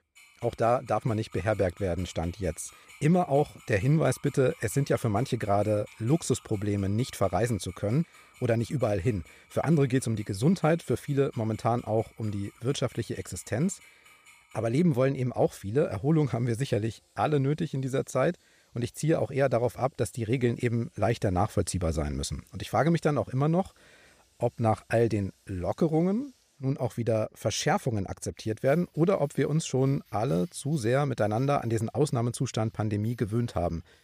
Auch da darf man nicht beherbergt werden, stand jetzt. Immer auch der Hinweis bitte, es sind ja für manche gerade Luxusprobleme, nicht verreisen zu können oder nicht überall hin. Für andere geht es um die Gesundheit, für viele momentan auch um die wirtschaftliche Existenz. Aber Leben wollen eben auch viele. Erholung haben wir sicherlich alle nötig in dieser Zeit. Und ich ziehe auch eher darauf ab, dass die Regeln eben leichter nachvollziehbar sein müssen. Und ich frage mich dann auch immer noch, ob nach all den Lockerungen nun auch wieder Verschärfungen akzeptiert werden oder ob wir uns schon alle zu sehr miteinander an diesen Ausnahmezustand Pandemie gewöhnt haben.